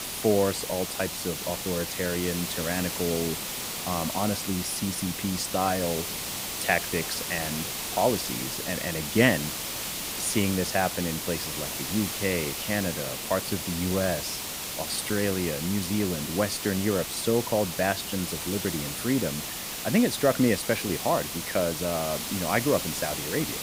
force all types of authoritarian tyrannical um, honestly ccp style tactics and policies and and again seeing this happen in places like the uk canada parts of the us australia new zealand western europe so-called bastions of liberty and freedom i think it struck me especially hard because uh you know i grew up in saudi arabia